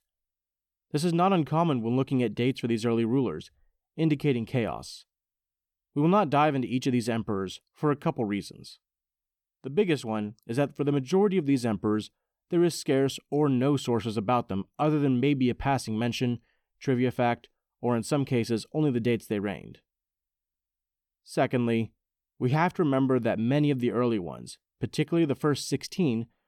This is not uncommon when looking at dates for these early rulers, indicating chaos. We will not dive into each of these emperors for a couple reasons. The biggest one is that for the majority of these emperors, there is scarce or no sources about them other than maybe a passing mention, trivia fact, or in some cases only the dates they reigned. Secondly, we have to remember that many of the early ones, particularly the first 16,